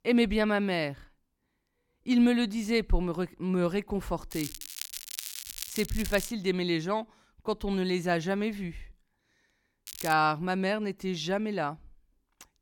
aimait bien ma mère. Il me le disait pour me réconforter. C'est plus facile d'aimer les gens quand on ne les a jamais vus. Car ma mère n'était jamais là,